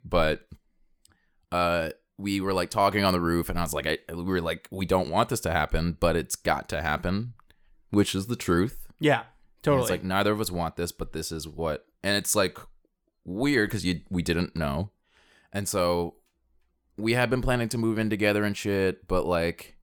but uh we were like talking on the roof and i was like i we were like we don't want this to happen but it's got to happen which is the truth yeah totally and it's like neither of us want this but this is what and it's like weird cuz you we didn't know and so we had been planning to move in together and shit but like